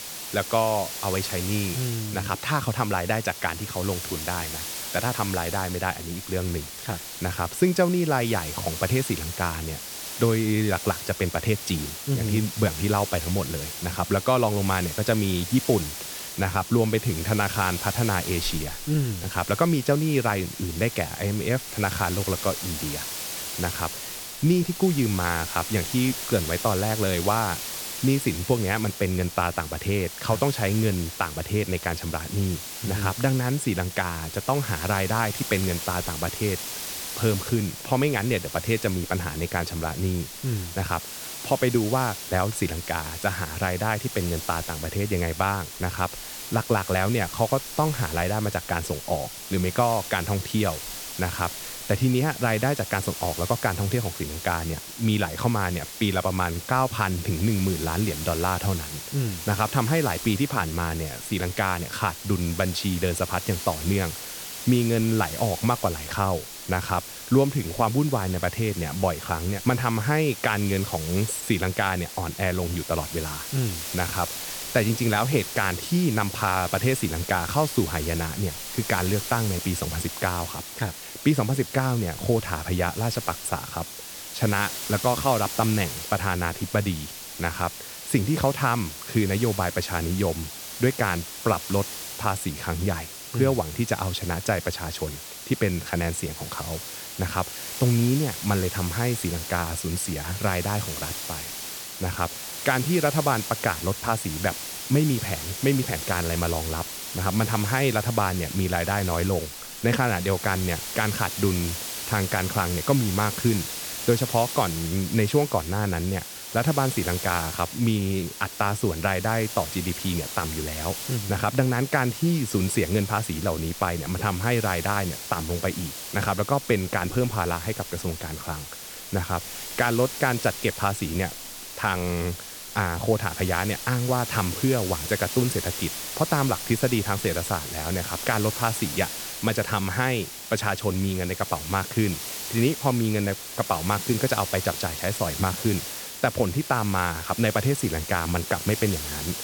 แ pues, ล้ว hmm. ก็เอาไว้ใช้นี่นะครับถ้าเขาทํารายได้จากการที่เขาลงทุนได้นะแต่ถ้าทํารายได้ไม่ได้อันนี้อีกเรื่องหนึ่งนะครับซึ่งเจ้าหนี้รายใหญ่ของประเทศรีหลังกาเนี่ยโดยหลักๆจะเป็นประเทศจีนอย่างที่เบื้องที่เล่าไปทั้งหมดเลยนะครับแล้วก็รองลงมาเนี่ยก็จะมีญี่ปุ่นนะครับรวมไปถึงธนาคารพัฒนาเอเชียนะครับแล้วก็มีเจ้าหนี้รายอื่นๆได้แก่ IMF ธนาคารโลกแล้วก็อินเดียนะครับหนี้ที่กู้ยืมมาครับอย่างที่เกริ่นไว้ตอนแรกเลยว่าน <speech <speech ี้สินพวกนี้มันเป็นเงินตาต่างประเทศเขาต้องใช้เงินต่างประเทศในการชําระหนี้นะครับดังนั้นสี่หลังกาจะต้องหารายได้ที่เป็นเงินตาต่างประเทศเพิ่มขึ้นเพราะไม่งั้นเนี่ยเดี๋ยวประเทศจะมีปัญหาในการชําระหนี้นะครับพอไปดูว่าแล้วสี่หลังกาจะหารายได้ที่เป็นเงินตาต่างประเทศยังไงบ้างนะครับหลักๆแล้วเนี่ยเขาก็ต้องหารายได้มาจากการส่งออกหรือไม่ก็การท่องเที่ยวนะครับแต่ทีนี้รายได้จากการส่งออกแล้วก็การท่องเที่ยวของสีลังกาเนี่ยมีไหลเข้ามาเนี่ยปีละประมาณ9 0 0 0 0 0ถึง10,000ล้านเหรียญดอลลาร์เท่านั้นนะครับทำให้หลายปีที่ผ่านมาเนี่ยสลังกาเนี่ยขาดดุลบัญชีเดินสะพัดอย่างต่อเนื่องมีเงินไหลออกมากกว่าไหลเข้านะครับรวมถึงความวุ่นวายในประเทศเนี่ยบ่อยครั้งเนี่ยมันทําให้การเงินของสีลังกาเนี่ยอ่อนแอลงอยู่ตลอดเวลานะครับแต่จริงๆแล้วเหตุการณ์ที่นําพาประเทศสีลังกาเข้าสู่หายนะเนี่ยคือการเลือกตั้งในปี2019ครับปี2019เนี่ยโคถาพยะราชปักษาครับชนะแล้วก็เข้ารับตําแหน่งประธานาธิบดีนะครับสิ่งที่เขาทําคือนโยบายประชานิยมด้วยการปรับลดภาษีครั้งใหญ่เพื่อหวังที่จะเอาชนะใจประชาชนที่เป็นคะแนนเสียงของเขานะครับตรงนี้เนี่ยมันเลยทําให้สีลังกาสูญเสียรายได้ของรัฐไปนะครับการที่รัฐบาลประกาศลดภาษีแบบไม่มีแผนไม่มีแผนการอะไรมารองรับนะครับมันทําให้รัฐบาลเนี่ยมีรายได้น้อยลงในขณะเดียวกันเนี่ยการขาดดุลทางการคลังเนี great- ่ยก ?็มีมากขึ้นโดยเฉพาะก่อนในช่วงก่อนหน้านั้นเนี่ยรัฐบาลรีลังกาครับมีอัตราส่วนรายได้ต่อ GDP เนี่ยต่ำอยู่แล้วนะครับดังนั้นการที่สูญเสียเงินภาษีเหล่านี้ไปเนี่ยมันทำให้รายได้เนี่ยต่ำลงไปอีกนะครับแล้วก็เป็นการเพิ่มภาระให้กับกระทรวงการคลังนะครับการลดการจัดเก็บภาษีเนี่ยทางอ่าโคถาพยะเนี่ยอ้างว่าทําเพื่อหวังจะกระตุ้นเศรษฐกิจเพราะตามหลักทฤษฎีทางเศรษฐศาสตร์แล้วเนี่ยครับการลดภาษีอ่ะมันจะทําให้ประชาชนมีเงินในกระเป๋ามากขึ้นทีนี้พอมีเงินในกระเป๋ามากขึ้นก็จะเอาไปจับจ่ายใช้สอยมากขึ้นแต่ผลที่ตามมาครับในประเทศรีหลังกามันกลับไม่เป็นอย่างนั้น